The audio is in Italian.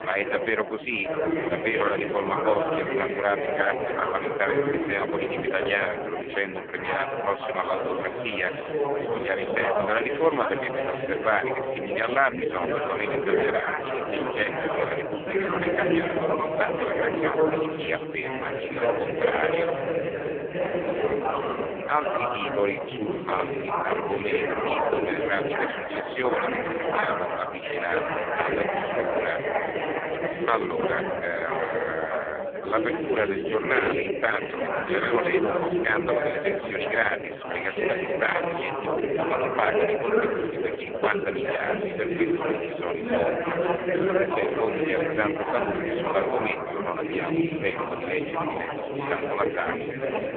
Ma è davvero così? Davvero la riforma Boschi ha snaturato il carattere parlamentare del sistema politico italiano introducendo un premierato prossimo all'autocrazia? A sfogliare il testo della riforma verrebbe da osservare che simili allarmi sono perlomeno esagerati e che il gender della Repubblica non è cambiato nonostante la gran cassa di chi afferma il contrario. Altri titoli su altri argomenti in rapida successione perché ci stiamo avvicinando alla chiusura. Allora, eh, l'apertura del giornale: intanto che non vi avevo letto, lo scandalo delle pensioni gratis, fregatura di Stato: gli enti pubblici non pagano i contributi per 50 miliardi, per questo non ci sono i soldi. C'è il fondo di Alessandro Sallusti sull'argomento. Non abbiamo tempo di leggere, vi leggo soltanto l'attacco.